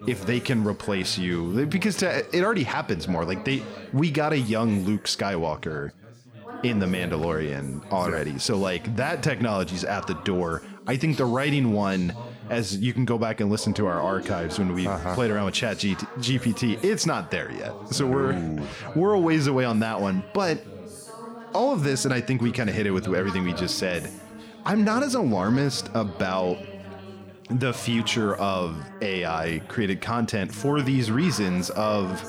if they can replace you because to, it already happens more like they, we got a young luke skywalker in the mandalorian already right. so like that technology's at the door i think the writing one as you can go back and listen to our archives when we uh-huh. played around with chat G- gpt it's not there yet so we're no. we're a ways away on that one but all of this and i think we kind of hit it with everything we just said i'm not as alarmist about the future of ai created content for these reasons of